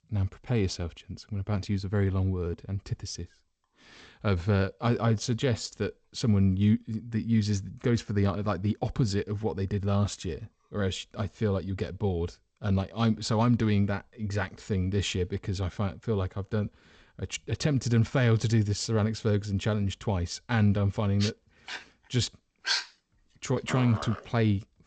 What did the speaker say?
Now prepare yourself, gents. I'm about to use a very long word: antithesis. Of, uh, I, I'd suggest that someone you, that uses goes for the like the opposite of what they did last year. Whereas I feel like you get bored, and like i so I'm doing that exact thing this year because I feel like I've done attempted and failed to do this Sir Alex Ferguson challenge twice, and I'm finding that just Trying to play